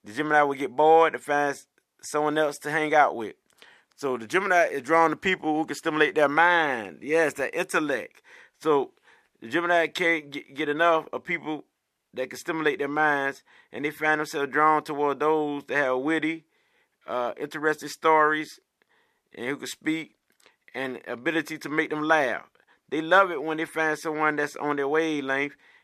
the Gemini will get bored and find someone else to hang out with. So the Gemini is drawn to people who can stimulate their mind. Yes, their intellect. So the gemini can't get enough of people that can stimulate their minds and they find themselves drawn toward those that have witty uh, interesting stories and who can speak and ability to make them laugh they love it when they find someone that's on their wavelength